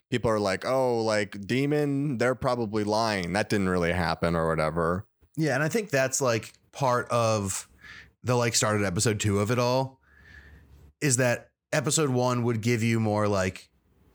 people are like oh like demon they're probably lying that didn't really happen or whatever yeah and i think that's like part of the like started episode 2 of it all is that episode 1 would give you more like